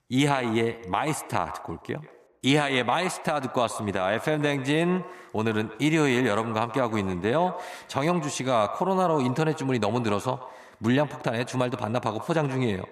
이하이의 마이스타 듣고 올게요. 이하이의 마이스타 듣고 왔습니다. FM 땡진 오늘은 일요일 여러분과 함께하고 있는데요. 정영주 씨가 코로나로 인터넷 주문이 너무 늘어서 물량 폭탄에 주말도 반납하고 포장 중이에요.